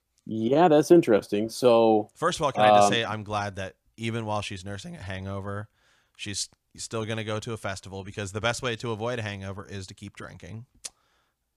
yeah, that's interesting. So, first of all, can uh, I just say I'm glad that even while she's nursing a hangover, she's still gonna go to a festival because the best way to avoid a hangover is to keep drinking.